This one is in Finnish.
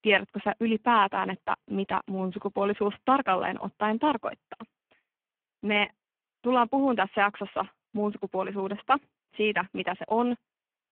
tiedätkö sä ylipäätään, että mitä muunsukupuolisuus tarkalleen ottaen tarkoittaa. Me tullaan puhumaan tässä jaksossa muun siitä mitä se on,